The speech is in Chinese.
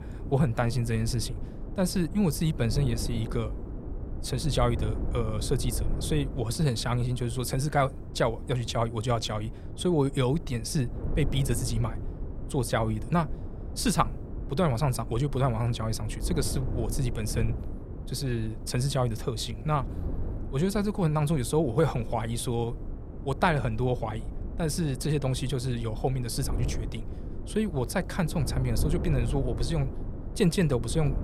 ？我很担心这件事情。但是，因为我自己本身也是一个城市交易的呃设计者嘛，所以我是很相信，就是说城市该叫我要去交易，我就要交易。所以，我有一点是被逼着自己买做交易的。那市场不断往上涨，我就不断往上交易上去。这个是我自己本身就是城市交易的特性。那我觉得在这个过程当中，有时候我会很怀疑说，说我带了很多怀疑。但是这些东西就是由后面的市场去决定，所以我在看这种产品的时候，就变成说我不是用渐渐的我不是用